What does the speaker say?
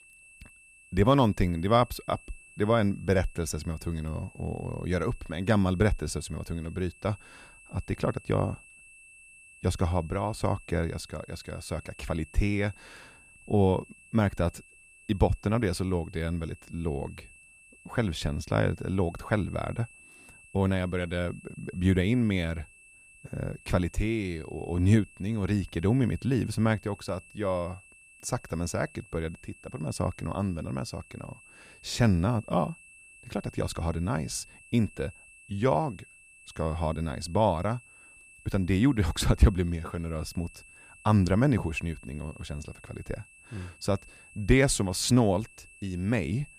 det var någonting, det var en berättelse som jag var tvungen att göra upp med. En gammal berättelse som jag var tvungen att bryta. Att det är klart att jag jag ska ha bra saker, jag ska, jag ska söka kvalitet. Och märkte att i botten av det så låg det en väldigt låg självkänsla, ett lågt självvärde. Och när jag började bjuda in mer kvalitet och, och njutning och rikedom i mitt liv så märkte jag också att jag sakta men säkert började titta på de här sakerna och använda de här sakerna och känna att ja, det är klart att jag ska ha det nice. Inte jag ska ha det nice bara utan det gjorde också att jag blev mer generös mot andra människors njutning och, och känsla för kvalitet. Mm. Så att det som var snålt i mig